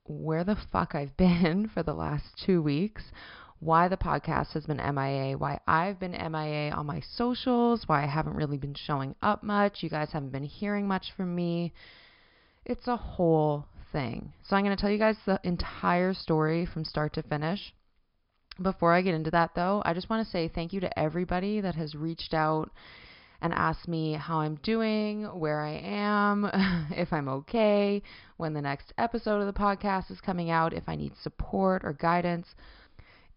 where the fuck I've been for the last two weeks, why the podcast has been MIA, why I've been MIA on my socials, why I haven't really been showing up much. You guys haven't been hearing much from me. It's a whole thing. So I'm going to tell you guys the entire story from start to finish. Before I get into that, though, I just want to say thank you to everybody that has reached out. And ask me how I'm doing, where I am, if I'm okay, when the next episode of the podcast is coming out, if I need support or guidance.